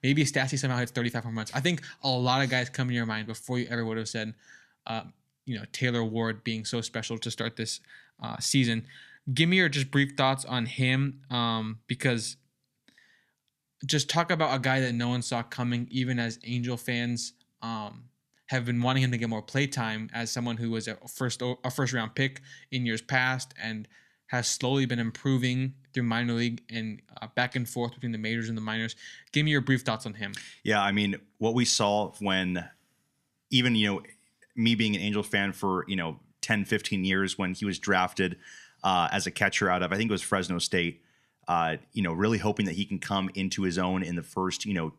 Maybe Stassi somehow hits 35 more months. I think a lot of guys come to your mind before you ever would have said, uh, you know, Taylor Ward being so special to start this uh, season. Give me your just brief thoughts on him um, because just talk about a guy that no one saw coming even as angel fans um, have been wanting him to get more playtime as someone who was a first, a first round pick in years past and has slowly been improving through minor league and uh, back and forth between the majors and the minors give me your brief thoughts on him yeah i mean what we saw when even you know me being an angel fan for you know 10 15 years when he was drafted uh, as a catcher out of i think it was fresno state uh, you know, really hoping that he can come into his own in the first, you know,